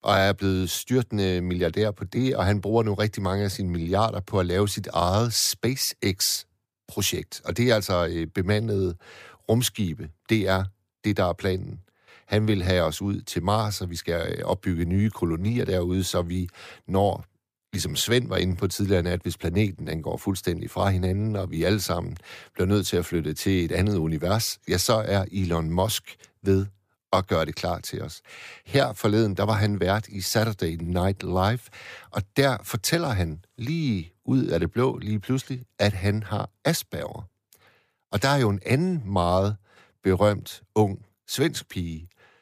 Og er blevet styrtende milliardær på det, og han bruger nu rigtig mange af sine milliarder på at lave sit eget SpaceX-projekt. Og det er altså øh, bemandede rumskibe, det er det, der er planen. Han vil have os ud til Mars, og vi skal opbygge nye kolonier derude, så vi når, ligesom Svend var inde på tidligere nat, at hvis planeten angår fuldstændig fra hinanden, og vi alle sammen bliver nødt til at flytte til et andet univers, ja, så er Elon Musk ved at gøre det klar til os. Her forleden, der var han vært i Saturday Night Live, og der fortæller han lige ud af det blå, lige pludselig, at han har asperger. Og der er jo en anden meget berømt ung svensk pige,